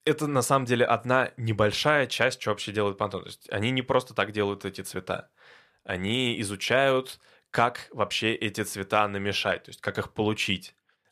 Это на самом деле одна небольшая часть, что вообще делает понтон. То есть, они не просто так делают эти цвета они изучают, как вообще эти цвета намешать, то есть как их получить.